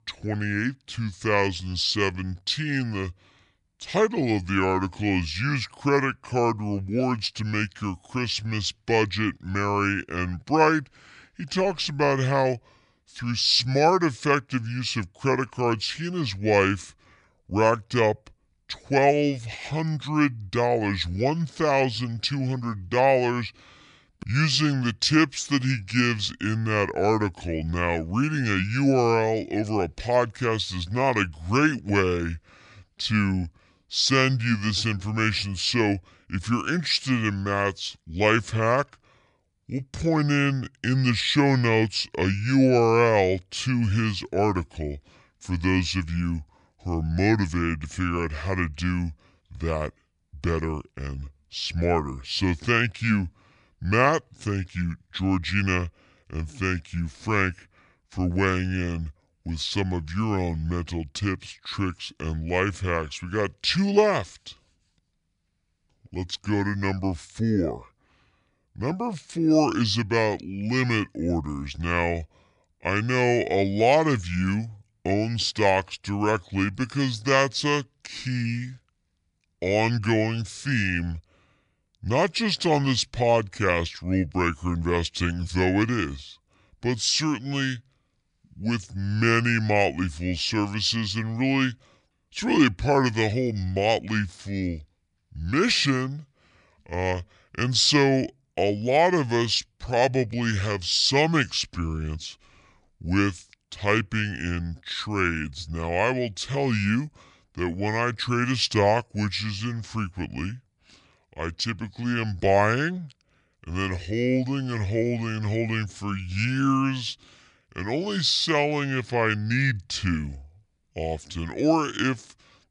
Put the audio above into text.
28, 2017. The title of the article is use credit card rewards to make your christmas budget merry and bright he talks about how through smart effective use of credit cards he and his wife racked up $1200 $1200 using the tips that he gives in that article now reading a url over a podcast is not a great way to send you this information so if you're interested in matt's life hack we'll point in in the show notes a url to his article for those of you who are motivated to figure out how to do that better and smarter? So, thank you, Matt. Thank you, Georgina. And thank you, Frank, for weighing in with some of your own mental tips, tricks, and life hacks. We got two left. Let's go to number no. four. Number no. four is about limit orders. Now, I know a lot of you own stocks directly because that's a key ongoing theme, not just on this podcast, Rule Breaker Investing, though it is, but certainly. With many Motley Fool services. And really, it's really a part of the whole Motley Fool mission. Uh, and so, a lot of us probably have some experience with typing in trades. Now, I will tell you that when I trade a stock, which is infrequently, I typically am buying and then holding and holding and holding for years and only selling if I need to often or if